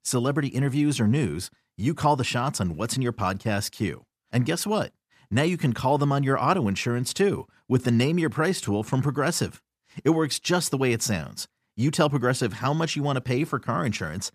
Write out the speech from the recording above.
celebrity interviews or news you call the shots on what's in your podcast queue and guess what now you can call them on your auto insurance too with the name your price tool from progressive it works just the way it sounds you tell Progressive how much you want to pay for car insurance,